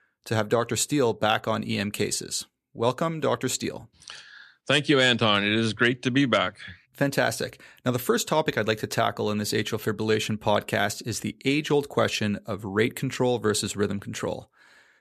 to have Dr. Steele back on EM cases. Welcome, Dr. Steele. Thank you, Anton. It is great to be back. Fantastic. Now, the first topic I'd like to tackle in this atrial fibrillation podcast is the age old question of rate control versus rhythm control.